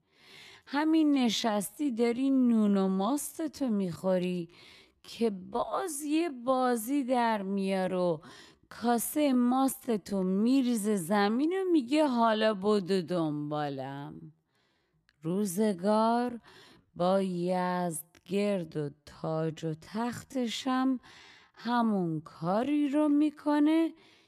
همین نشستی داری نون و ماستتو میخوری که باز یه بازی در میار و کاسه ماستتو میرز زمین و میگه حالا بدو دنبالم روزگار با یزدگرد و تاج و تختشم همون کاری رو میکنه